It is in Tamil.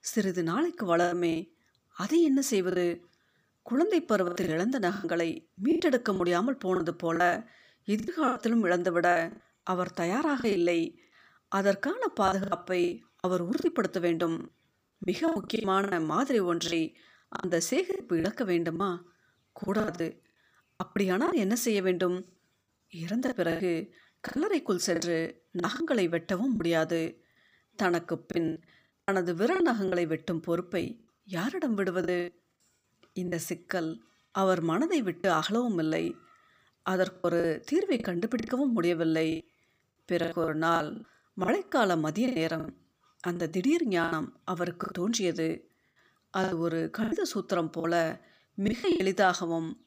சிறிது நாளைக்கு வளருமே அதை என்ன செய்வது குழந்தை பருவத்தில் இழந்த நகங்களை மீட்டெடுக்க முடியாமல் போனது போல எதிர்காலத்திலும் இழந்துவிட அவர் தயாராக இல்லை அதற்கான பாதுகாப்பை அவர் உறுதிப்படுத்த வேண்டும் மிக முக்கியமான மாதிரி ஒன்றை அந்த சேகரிப்பு இழக்க வேண்டுமா கூடாது அப்படியானால் என்ன செய்ய வேண்டும் இறந்த பிறகு கல்லறைக்குள் சென்று நகங்களை வெட்டவும் முடியாது தனக்கு பின் தனது விரல் நகங்களை வெட்டும் பொறுப்பை யாரிடம் விடுவது இந்த சிக்கல் அவர் மனதை விட்டு அகலவும் இல்லை அதற்கொரு தீர்வை கண்டுபிடிக்கவும் முடியவில்லை பிறகொரு நாள் மழைக்கால மதிய நேரம் அந்த திடீர் ஞானம் அவருக்கு தோன்றியது அது ஒரு கணித சூத்திரம் போல மிக எளிதாகவும்